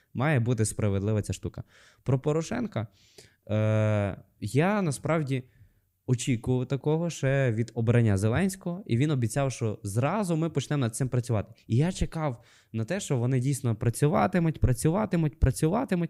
Має бути справедлива ця штука. Про Порошенка е- я насправді очікував такого ще від обрання Зеленського, і він обіцяв, що зразу ми почнемо над цим працювати. І я чекав на те, що вони дійсно працюватимуть, працюватимуть,